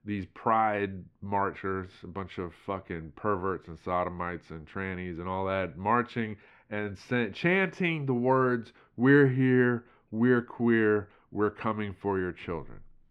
these pride marchers, a bunch of fucking perverts and sodomites and trannies and all that marching and sent, chanting the words, we're here, we're queer, we're coming for your children.